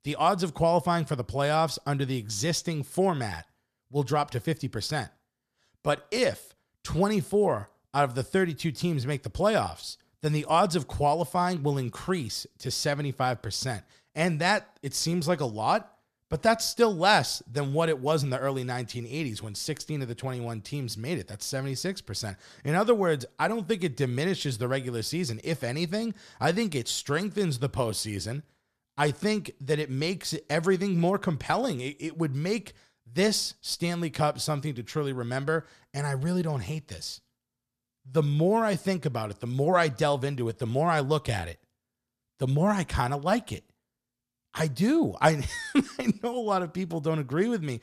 the odds of qualifying for the playoffs under the existing format will drop to 50%. But if 24 out of the 32 teams make the playoffs, then the odds of qualifying will increase to 75%. And that, it seems like a lot. But that's still less than what it was in the early 1980s when 16 of the 21 teams made it. That's 76%. In other words, I don't think it diminishes the regular season. If anything, I think it strengthens the postseason. I think that it makes everything more compelling. It would make this Stanley Cup something to truly remember. And I really don't hate this. The more I think about it, the more I delve into it, the more I look at it, the more I kind of like it. I do. I, I know a lot of people don't agree with me,